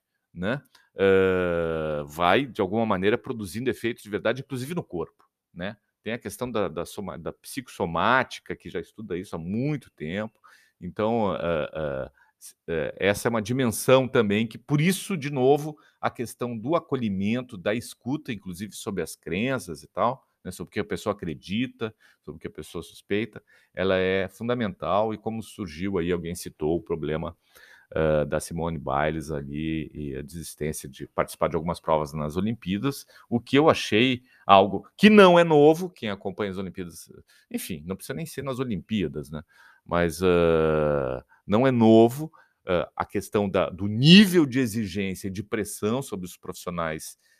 né? uh, vai, de alguma maneira, produzindo efeitos de verdade, inclusive no corpo. Né? Tem a questão da, da, da psicossomática, que já estuda isso há muito tempo. Então. Uh, uh, essa é uma dimensão também que, por isso, de novo, a questão do acolhimento, da escuta, inclusive sobre as crenças e tal, né, sobre o que a pessoa acredita, sobre o que a pessoa suspeita, ela é fundamental. E como surgiu aí, alguém citou o problema uh, da Simone Biles ali e a desistência de participar de algumas provas nas Olimpíadas, o que eu achei algo que não é novo, quem acompanha as Olimpíadas, enfim, não precisa nem ser nas Olimpíadas, né, mas. Uh, não é novo uh, a questão da, do nível de exigência de pressão sobre os profissionais